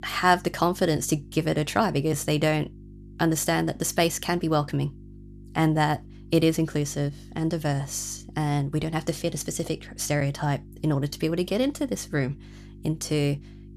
have the confidence to give it a try because they don't understand that the space can be welcoming and that it is inclusive and diverse, and we don't have to fit a specific stereotype in order to be able to get into this room, into